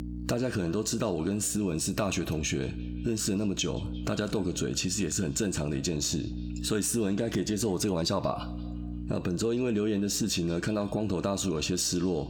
大家可能都知道我跟思文是大学同学，认识了那么久，大家斗个嘴其实也是很正常的一件事。所以思文应该可以接受我这个玩笑吧？那本周因为留言的事情呢，看到光头大叔有些失落。